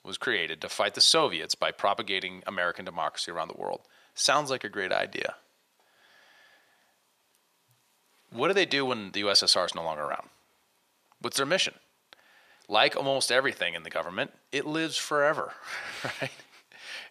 was created to fight the Soviets by propagating American democracy around the world sounds like a great idea what do they do when the ussr is no longer around what's their mission like almost everything in the government it lives forever